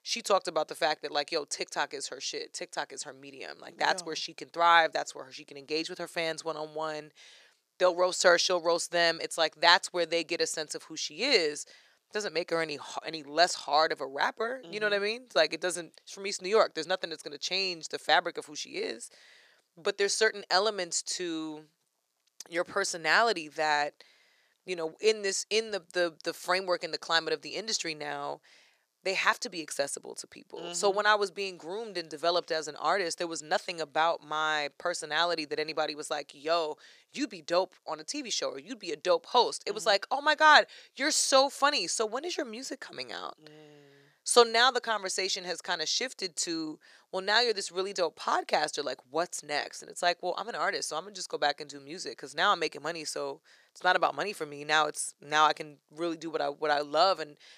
she talked about the fact that like, yo, TikTok is her shit. TikTok is her medium. Like that's yeah. where she can thrive. That's where she can engage with her fans one on one. They'll roast her. She'll roast them. It's like that's where they get a sense of who she is. Doesn't make her any any less hard of a rapper. Mm -hmm. You know what I mean? Like it doesn't. From East New York, there's nothing that's gonna change the fabric of who she is. But there's certain elements to your personality that you know in this in the the the framework and the climate of the industry now they have to be accessible to people. Mm-hmm. So when I was being groomed and developed as an artist, there was nothing about my personality that anybody was like, "Yo, you'd be dope on a TV show or you'd be a dope host." Mm-hmm. It was like, "Oh my god, you're so funny. So when is your music coming out?" Mm. So now the conversation has kind of shifted to, well, now you're this really dope podcaster like what's next? And it's like, "Well, I'm an artist, so I'm going to just go back and do music cuz now I'm making money, so it's not about money for me now. It's now I can really do what I what I love, and